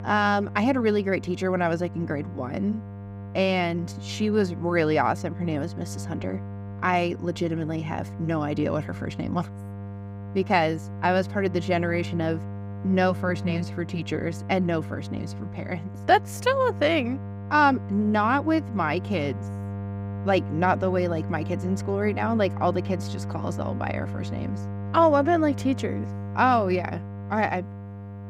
um i had a really great teacher when i was like in grade one and she was really awesome. Her name was Mrs. Hunter. I legitimately have no idea what her first name was because I was part of the generation of no first names for teachers and no first names for parents. That's still a thing. Um, Not with my kids. Like, not the way, like, my kids in school right now. Like, all the kids just call us all by our first names. Oh, I've been, like, teachers. Oh, yeah. I, I,